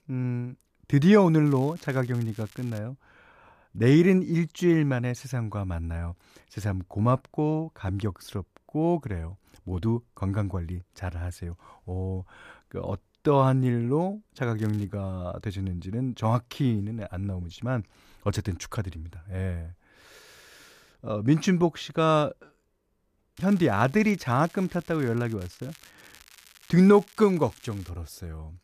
음, 드디어 오늘로 자가격리가 끝나요. 내일은 일주일만에 세상과 만나요. 세상 고맙고 감격스럽고 그래요. 모두 건강관리 잘하세요. 오, 그 어. 어한 일로 자가격리가 되셨는지는 정확히는 안 나오지만, 어쨌든 축하드립니다. 예. 어, 민춘복 씨가 현디 아들이 장학금 탔다고 연락이 왔어요? 등록금 걱정 들었어요.